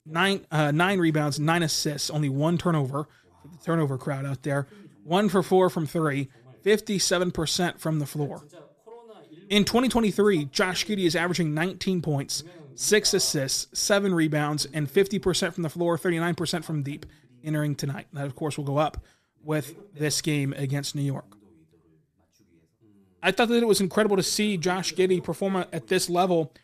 nine, uh, nine rebounds, nine assists, only one turnover for the turnover crowd out there. One for four from three, 57% from the floor. In 2023, Josh Giddy is averaging 19 points, 6 assists, 7 rebounds, and 50% from the floor, 39% from deep entering tonight. And that of course will go up with this game against New York. I thought that it was incredible to see Josh Giddey perform at this level